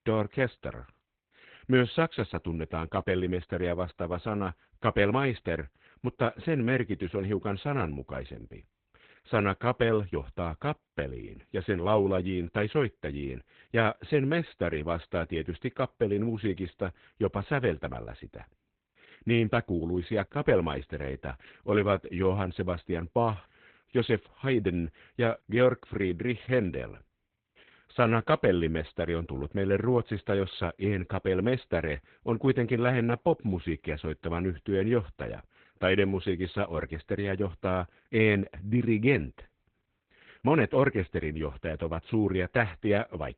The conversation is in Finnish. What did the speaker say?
d'orchestre. Myös Saksassa tunnetaan kapellimestaria vastaava sana kapelmeister, mutta sen merkitys on hiukan sananmukaisempi. Sana kapel johtaa kappeliin ja sen laulajiin tai soittajiin, ja sen mestari vastaa tietysti kappelin musiikista jopa säveltämällä sitä. Niinpä kuuluisia kapelmeistereitä olivat Johann Sebastian Bach, Josef Haydn ja Georg Friedrich Händel. Sana kapellimestari on tullut meille Ruotsista, jossa en kapellmestare on kuitenkin lähinnä popmusiikkia soittavan yhtyeen johtaja. musiikissa orkesteria johtaa en dirigent. Monet orkesterin johtajat ovat suuria tähtiä,